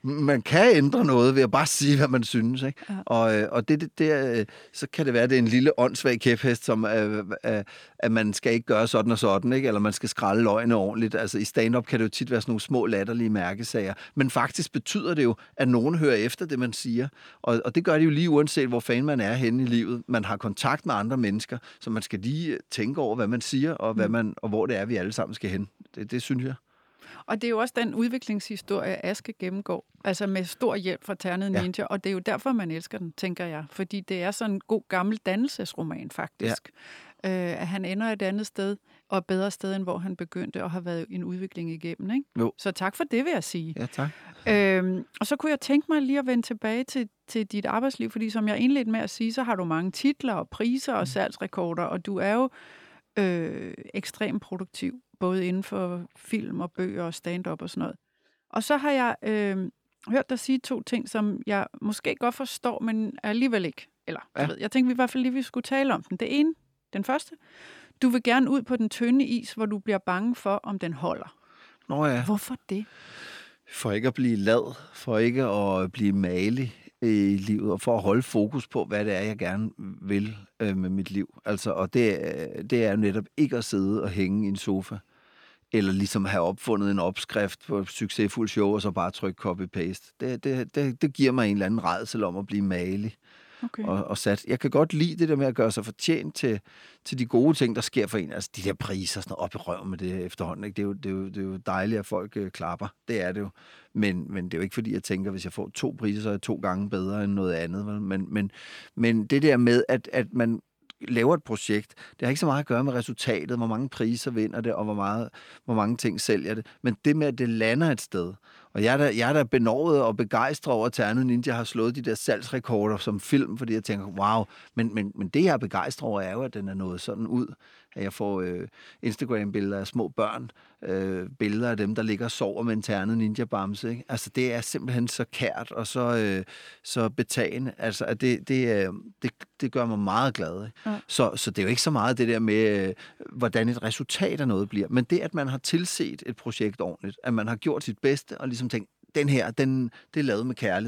man kan ændre noget ved at bare sige, hvad man synes. Ikke? Uh-huh. Og, og det, det, det, så kan det være, det er en lille åndssvag kæphest, som, at, man skal ikke gøre sådan og sådan, ikke? eller man skal skralde løgne ordentligt. Altså i stand-up kan det jo tit være sådan nogle små latterlige mærkesager. Men faktisk betyder det jo, at nogen hører efter det, man siger. Og, og det gør de jo lige Uanset hvor fan man er henne i livet Man har kontakt med andre mennesker Så man skal lige tænke over, hvad man siger Og hvad man og hvor det er, vi alle sammen skal hen det, det synes jeg Og det er jo også den udviklingshistorie, Aske gennemgår Altså med stor hjælp fra Ternet ja. Ninja Og det er jo derfor, man elsker den, tænker jeg Fordi det er sådan en god gammel dannelsesroman Faktisk ja at han ender et andet sted og et bedre sted, end hvor han begyndte og har været en udvikling igennem. Ikke? Jo. Så tak for det, vil jeg sige. Ja, tak. Øhm, og så kunne jeg tænke mig lige at vende tilbage til, til dit arbejdsliv, fordi som jeg indledte med at sige, så har du mange titler og priser og mm. salgsrekorder, og du er jo øh, ekstremt produktiv, både inden for film og bøger og stand-up og sådan noget. Og så har jeg øh, hørt dig sige to ting, som jeg måske godt forstår, men alligevel ikke. eller? Ja. Ved jeg. jeg tænkte i hvert fald lige, at vi skulle tale om den. Det ene den første, du vil gerne ud på den tynde is, hvor du bliver bange for, om den holder. Nå ja. Hvorfor det? For ikke at blive lad, for ikke at blive malig i livet, og for at holde fokus på, hvad det er, jeg gerne vil med mit liv. Altså, og det, det er jo netop ikke at sidde og hænge i en sofa eller ligesom have opfundet en opskrift på et succesfuldt og så bare trykke copy-paste. Det, det, det, det giver mig en eller anden redsel om at blive malig okay. og, og sat. Jeg kan godt lide det der med at gøre sig fortjent til, til de gode ting, der sker for en. Altså de der priser, sådan op i røven med det efterhånden. Ikke? Det, er jo, det, er jo, det er jo dejligt, at folk klapper. Det er det jo. Men, men det er jo ikke fordi, jeg tænker, at hvis jeg får to priser, så er jeg to gange bedre end noget andet. Vel? Men, men, men det der med, at, at man laver et projekt. Det har ikke så meget at gøre med resultatet, hvor mange priser vinder det, og hvor, meget, hvor mange ting sælger det. Men det med, at det lander et sted. Og jeg er da, da benåret og begejstret over, at Ternede jeg har slået de der salgsrekorder som film, fordi jeg tænker, wow. Men, men, men det, jeg er begejstret over, er jo, at den er nået sådan ud at jeg får øh, Instagram-billeder af små børn, øh, billeder af dem, der ligger og sover med en tærnet ninja-bamse. Altså, det er simpelthen så kært og så, øh, så betagende. Altså, at det, det, øh, det, det gør mig meget glad. Ikke? Ja. Så, så det er jo ikke så meget det der med, øh, hvordan et resultat af noget bliver, men det, at man har tilset et projekt ordentligt, at man har gjort sit bedste og ligesom tænkt, den her, den, det er lavet med